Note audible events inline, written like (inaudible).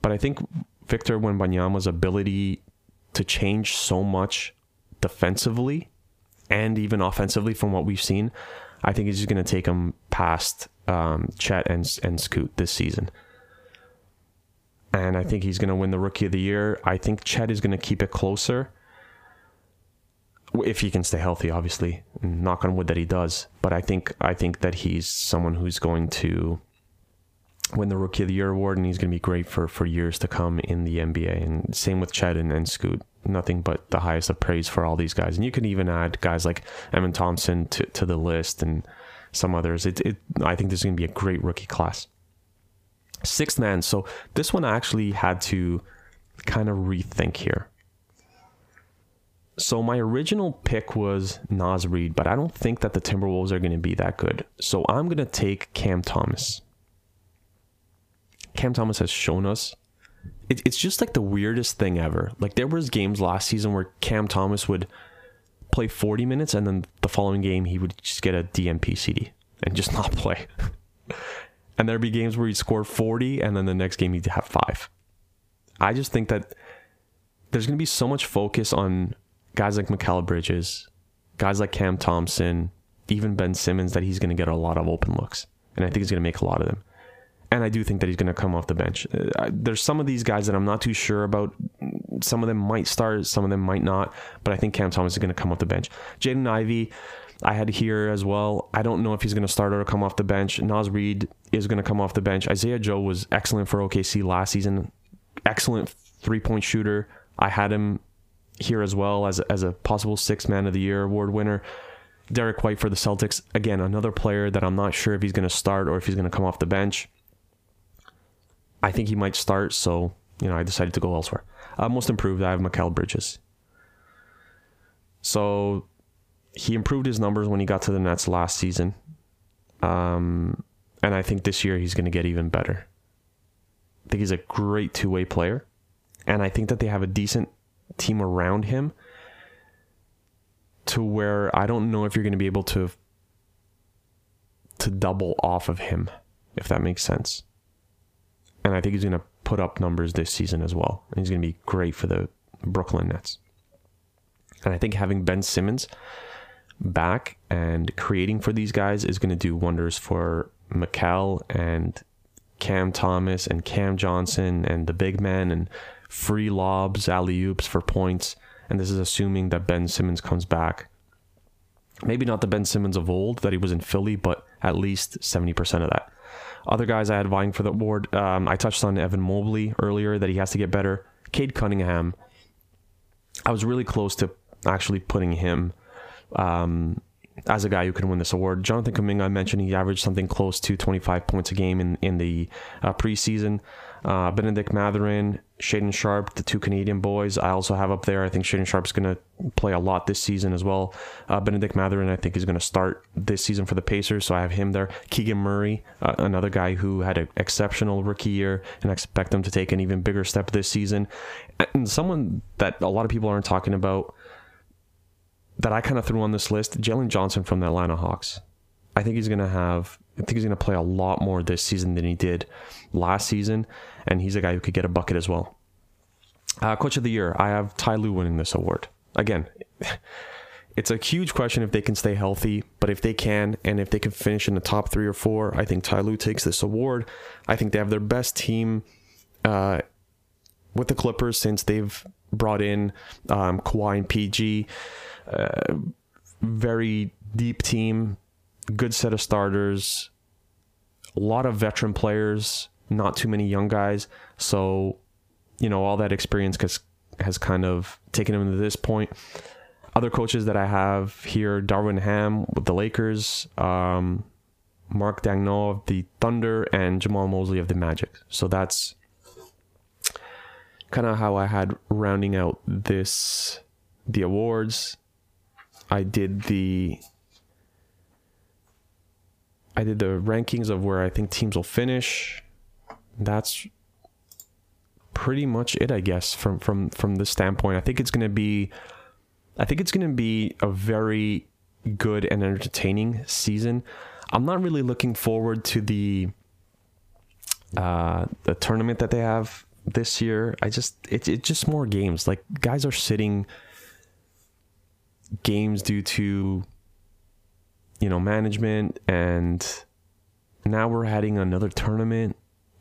but I think victor wenbanyama's ability to change so much defensively and even offensively from what we've seen i think he's just going to take him past um, chet and, and scoot this season and i think he's going to win the rookie of the year i think chet is going to keep it closer if he can stay healthy obviously knock on wood that he does but i think i think that he's someone who's going to Win the Rookie of the Year award, and he's gonna be great for for years to come in the NBA. And same with Chad and Scoot. Nothing but the highest of praise for all these guys. And you can even add guys like Emin Thompson to, to the list and some others. It it I think this is gonna be a great rookie class. Sixth man. So this one I actually had to kind of rethink here. So my original pick was Nas Reed, but I don't think that the Timberwolves are gonna be that good. So I'm gonna take Cam Thomas cam thomas has shown us it, it's just like the weirdest thing ever like there was games last season where cam thomas would play 40 minutes and then the following game he would just get a dmp cd and just not play (laughs) and there'd be games where he'd score 40 and then the next game he'd have five i just think that there's going to be so much focus on guys like mccall bridges guys like cam thompson even ben simmons that he's going to get a lot of open looks and i think he's going to make a lot of them and I do think that he's going to come off the bench. There's some of these guys that I'm not too sure about. Some of them might start, some of them might not. But I think Cam Thomas is going to come off the bench. Jaden Ivey, I had here as well. I don't know if he's going to start or come off the bench. Nas Reed is going to come off the bench. Isaiah Joe was excellent for OKC last season. Excellent three point shooter. I had him here as well as as a possible Sixth Man of the Year award winner. Derek White for the Celtics. Again, another player that I'm not sure if he's going to start or if he's going to come off the bench. I think he might start, so you know I decided to go elsewhere. Uh, most improved, I have Mikel Bridges. So he improved his numbers when he got to the Nets last season, um, and I think this year he's going to get even better. I think he's a great two-way player, and I think that they have a decent team around him to where I don't know if you're going to be able to f- to double off of him, if that makes sense. And I think he's going to put up numbers this season as well. And he's going to be great for the Brooklyn Nets. And I think having Ben Simmons back and creating for these guys is going to do wonders for McHale and Cam Thomas and Cam Johnson and the big men and free lobs, alley oops for points. And this is assuming that Ben Simmons comes back, maybe not the Ben Simmons of old that he was in Philly, but at least seventy percent of that. Other guys I had vying for the award, um, I touched on Evan Mobley earlier that he has to get better. Cade Cunningham, I was really close to actually putting him um, as a guy who can win this award. Jonathan Kaminga I mentioned, he averaged something close to 25 points a game in, in the uh, preseason. Uh, Benedict Matherin, Shaden Sharp, the two Canadian boys I also have up there. I think Shaden Sharp is going to play a lot this season as well. Uh, Benedict Matherin I think, is going to start this season for the Pacers, so I have him there. Keegan Murray, uh, another guy who had an exceptional rookie year, and I expect him to take an even bigger step this season. And someone that a lot of people aren't talking about, that I kind of threw on this list, Jalen Johnson from the Atlanta Hawks. I think he's going to have, I think he's going to play a lot more this season than he did last season, and he's a guy who could get a bucket as well. Uh, Coach of the Year, I have Ty Lue winning this award again. It's a huge question if they can stay healthy, but if they can, and if they can finish in the top three or four, I think Tyloo takes this award. I think they have their best team uh, with the Clippers since they've brought in um, Kawhi and PG. Uh, very deep team, good set of starters, a lot of veteran players, not too many young guys. So, you know, all that experience has, has kind of taken them to this point. Other coaches that I have here: Darwin Ham with the Lakers, um, Mark Dagnall of the Thunder, and Jamal Mosley of the Magic. So that's kind of how I had rounding out this the awards. I did the I did the rankings of where I think teams will finish. That's pretty much it, I guess, from from, from this standpoint. I think it's gonna be. I think it's gonna be a very good and entertaining season. I'm not really looking forward to the uh, the tournament that they have this year. I just it's it's just more games. Like guys are sitting games due to you know, management and now we're heading another tournament.